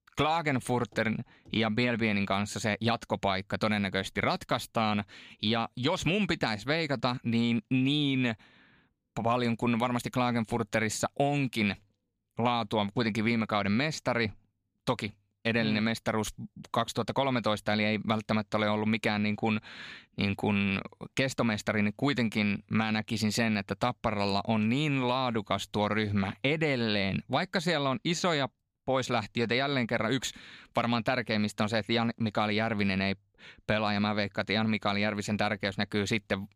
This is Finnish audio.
Klagenfurterin ja Belvienin kanssa se jatkopaikka todennäköisesti ratkaistaan. Ja jos mun pitäisi veikata, niin niin paljon kuin varmasti Klagenfurterissa onkin laatua kuitenkin viime kauden mestari, toki edellinen mm. mestaruus 2013, eli ei välttämättä ole ollut mikään niin kuin, niin kuin kestomestari, niin kuitenkin mä näkisin sen, että Tapparalla on niin laadukas tuo ryhmä edelleen, vaikka siellä on isoja poislähtiöitä, jälleen kerran yksi varmaan tärkeimmistä on se, että Jan- Mikael Järvinen ei pelaa. Ja mä veikkaan, että Mikael Järvisen tärkeys näkyy sitten